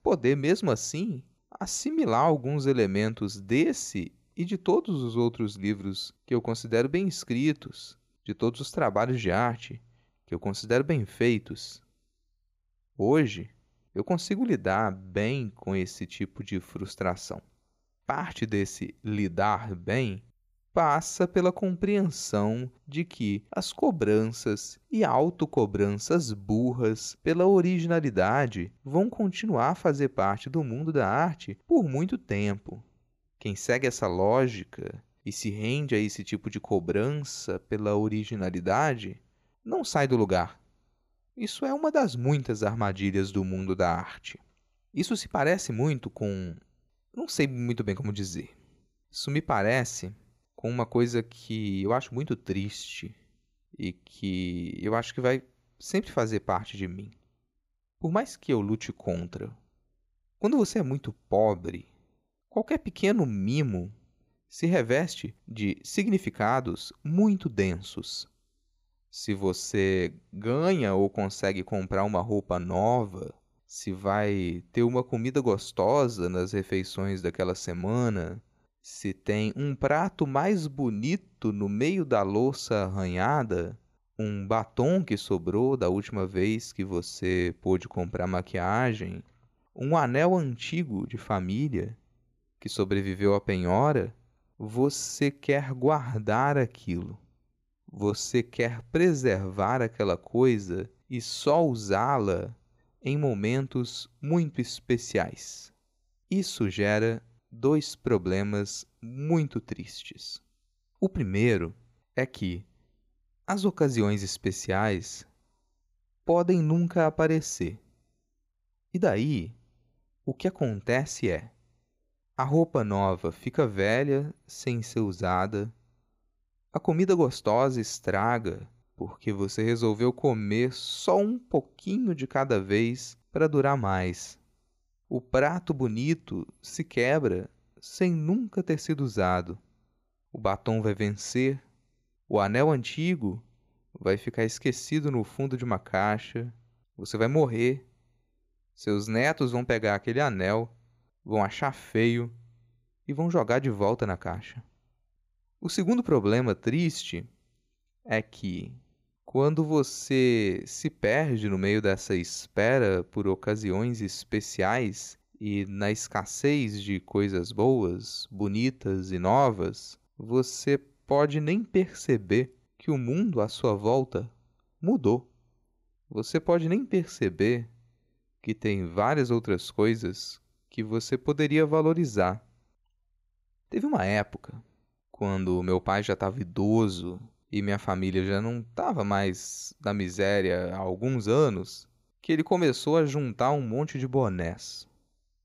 poder, mesmo assim, assimilar alguns elementos desse e de todos os outros livros que eu considero bem escritos, de todos os trabalhos de arte que eu considero bem feitos. Hoje eu consigo lidar bem com esse tipo de frustração. Parte desse lidar bem passa pela compreensão de que as cobranças e autocobranças burras pela originalidade vão continuar a fazer parte do mundo da arte por muito tempo. Quem segue essa lógica e se rende a esse tipo de cobrança pela originalidade não sai do lugar. Isso é uma das muitas armadilhas do mundo da arte. Isso se parece muito com. Não sei muito bem como dizer. Isso me parece com uma coisa que eu acho muito triste e que eu acho que vai sempre fazer parte de mim. Por mais que eu lute contra, quando você é muito pobre, qualquer pequeno mimo se reveste de significados muito densos. Se você ganha ou consegue comprar uma roupa nova. Se vai ter uma comida gostosa nas refeições daquela semana, se tem um prato mais bonito no meio da louça arranhada, um batom que sobrou da última vez que você pôde comprar maquiagem, um anel antigo de família que sobreviveu à penhora, você quer guardar aquilo. Você quer preservar aquela coisa e só usá-la em momentos muito especiais isso gera dois problemas muito tristes o primeiro é que as ocasiões especiais podem nunca aparecer e daí o que acontece é a roupa nova fica velha sem ser usada a comida gostosa estraga porque você resolveu comer só um pouquinho de cada vez para durar mais. O prato bonito se quebra sem nunca ter sido usado. O batom vai vencer. O anel antigo vai ficar esquecido no fundo de uma caixa. Você vai morrer. Seus netos vão pegar aquele anel, vão achar feio e vão jogar de volta na caixa. O segundo problema triste é que, quando você se perde no meio dessa espera por ocasiões especiais e na escassez de coisas boas, bonitas e novas, você pode nem perceber que o mundo à sua volta mudou. Você pode nem perceber que tem várias outras coisas que você poderia valorizar. Teve uma época, quando meu pai já estava idoso, e minha família já não estava mais na miséria há alguns anos. Que ele começou a juntar um monte de bonés.